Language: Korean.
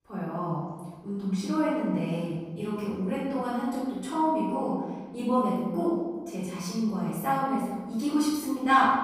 운동 싫어했는데, 이렇게 오랫동안 한 적도 처음이고, 이번엔 꼭! 제 자신과의 싸움에서 이기고 싶습니다!